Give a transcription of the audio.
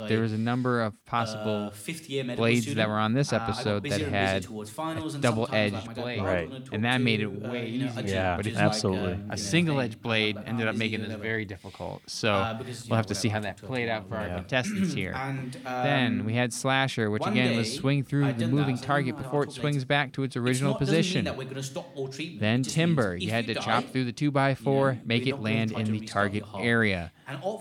There was a number of possible blades that were on this episode that had a double edged blade. Right. And that made it way easier. Yeah. But if you, absolutely. A single edged blade ended up making this very difficult. So we'll have to see how that played out for our yeah. contestants here. Then we had Slasher, which again was swing through the moving target before it swings back to its original position. Then Timber, you had to chop through the 2x4, make it land in the target area.